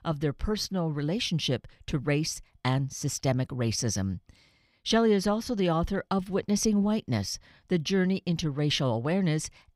of their personal relationship to race and systemic racism. Shelley is also the author of Witnessing Whiteness: The Journey into Racial Awareness